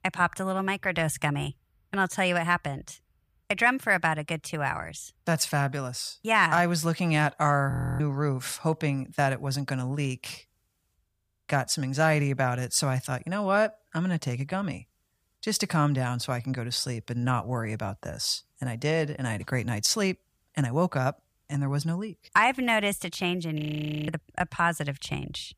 I popped a little microdose gummy. And I'll tell you what happened. I drummed for about a good two hours. That's fabulous. Yeah. I was looking at our new roof, hoping that it wasn't going to leak. got some anxiety about it. So I thought, you know what? I'm going to take a gummy just to calm down so i can go to sleep and not worry about this. and i did and i had a great night's sleep and i woke up and there was no leak. i've noticed a change in for the a positive change.